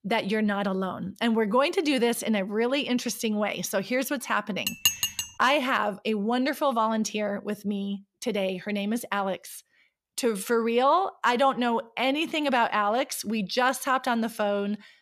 that you're not alone and we're going to do this in a really interesting way so here's what's happening i have a wonderful volunteer with me today her name is alex to for real i don't know anything about alex we just hopped on the phone